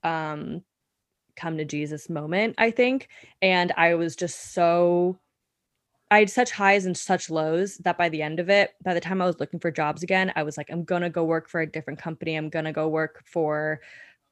um come to jesus moment i think and i was just so I had such highs and such lows that by the end of it, by the time I was looking for jobs again, I was like, I'm going to go work for a different company. I'm going to go work for,